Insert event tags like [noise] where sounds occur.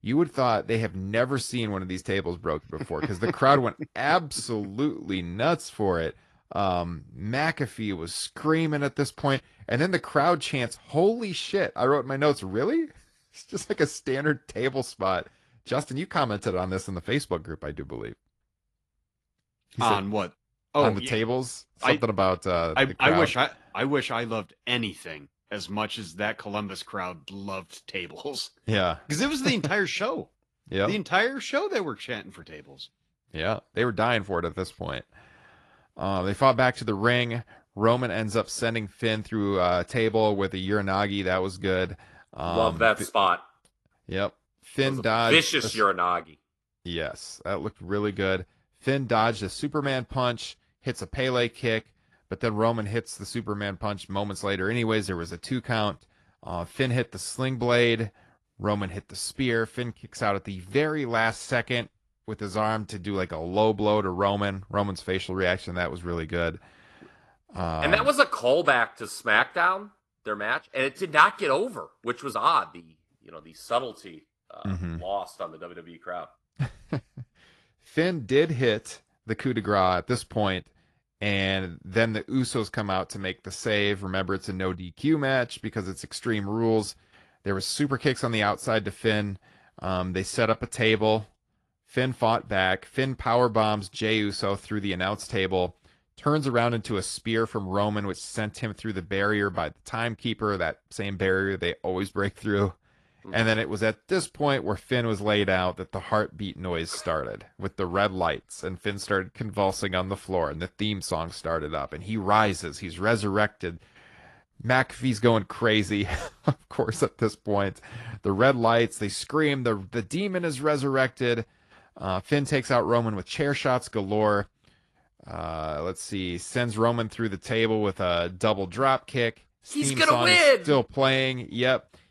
you would have thought they have never seen one of these tables broke before because the [laughs] crowd went absolutely nuts for it. Um, McAfee was screaming at this point, and then the crowd chants, "Holy shit!" I wrote in my notes. Really, it's just like a standard table spot. Justin, you commented on this in the Facebook group, I do believe. He on said, what? Oh, on the yeah. tables. Something I, about uh I, the crowd. I wish I. I wish I loved anything. As much as that Columbus crowd loved tables. Yeah. Because it was the entire show. [laughs] yeah. The entire show, they were chanting for tables. Yeah. They were dying for it at this point. Uh They fought back to the ring. Roman ends up sending Finn through a table with a Uranagi. That was good. Um, Love that fi- spot. Yep. Finn it was dodged. A vicious Uranagi. Yes. That looked really good. Finn dodged a Superman punch, hits a Pele kick. But then Roman hits the Superman punch moments later. Anyways, there was a two count. Uh, Finn hit the sling blade. Roman hit the spear. Finn kicks out at the very last second with his arm to do like a low blow to Roman. Roman's facial reaction, that was really good. Uh, and that was a callback to SmackDown, their match. And it did not get over, which was odd. The, you know, the subtlety uh, mm-hmm. lost on the WWE crowd. [laughs] Finn did hit the coup de grace at this point. And then the Usos come out to make the save. Remember, it's a no DQ match because it's extreme rules. There were super kicks on the outside to Finn. Um, they set up a table. Finn fought back. Finn power bombs Jey Uso through the announce table. Turns around into a spear from Roman, which sent him through the barrier by the timekeeper. That same barrier they always break through. And then it was at this point where Finn was laid out that the heartbeat noise started with the red lights. And Finn started convulsing on the floor, and the theme song started up. And he rises. He's resurrected. McAfee's going crazy, [laughs] of course, at this point. The red lights, they scream. The The demon is resurrected. Uh, Finn takes out Roman with chair shots galore. Uh, let's see. Sends Roman through the table with a double drop kick. He's going to win. Still playing. Yep